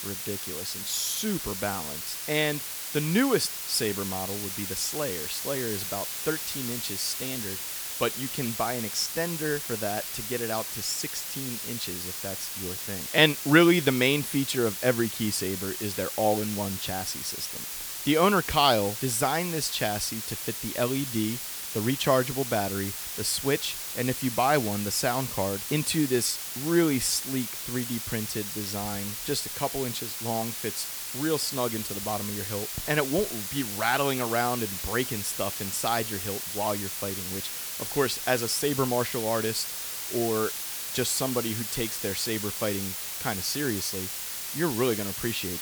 ridiculous and super balanced. And the newest Sabre model would be the Slayer. Slayer is about 13 inches standard but you can buy an extender for that to get it out to 16 inches if that's your thing and really the main feature of every keysaber is their all-in-one chassis system the owner kyle designed this chassis to fit the led the rechargeable battery the switch and if you buy one the sound card into this really sleek 3d printed design just a couple inches long fits real snug into the bottom of your hilt and it won't be rattling around and breaking stuff inside your hilt while you're fighting which of course as a saber martial artist or just somebody who takes their saber fighting kind of seriously you're really going to